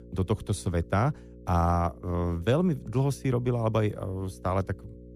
do tohto sveta a veľmi dlho si robila, alebo aj stále tak